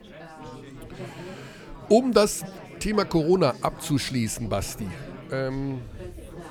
Um das Thema Corona abzuschließen, Basti, ähm,